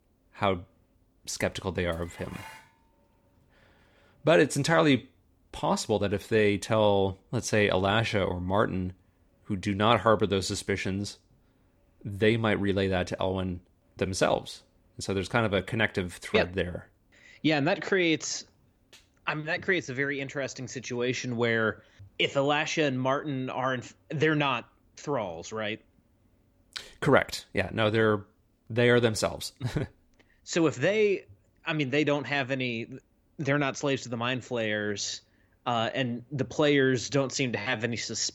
how skeptical they are of him but it's entirely Possible that if they tell, let's say Alasha or Martin, who do not harbor those suspicions, they might relay that to Elwyn themselves. And so there's kind of a connective thread yeah. there. Yeah, and that creates, I mean, that creates a very interesting situation where if Alasha and Martin are, not they're not thralls, right? Correct. Yeah. No, they're they are themselves. so if they, I mean, they don't have any, they're not slaves to the mind flayers. Uh, and the players don't seem to have any